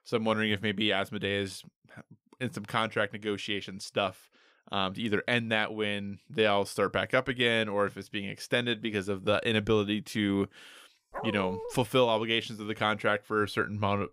So I'm wondering if maybe Asthma Day is in some contract negotiation stuff um, to either end that when they all start back up again, or if it's being extended because of the inability to, you know, fulfill obligations of the contract for a certain amount